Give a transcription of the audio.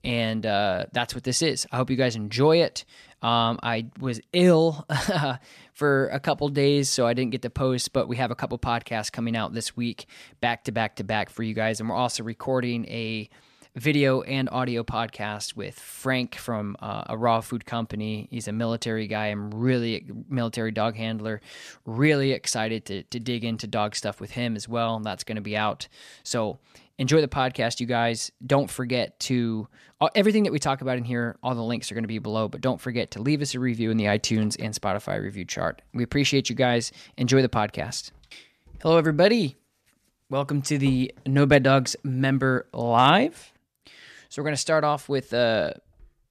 and uh, that's what this is i hope you guys enjoy it um, i was ill for a couple days so i didn't get to post but we have a couple podcasts coming out this week back to back to back for you guys and we're also recording a video and audio podcast with frank from uh, a raw food company he's a military guy i'm really a military dog handler really excited to, to dig into dog stuff with him as well And that's going to be out so enjoy the podcast you guys don't forget to all, everything that we talk about in here all the links are going to be below but don't forget to leave us a review in the itunes and spotify review chart we appreciate you guys enjoy the podcast hello everybody welcome to the no bad dogs member live so we're going to start off with uh,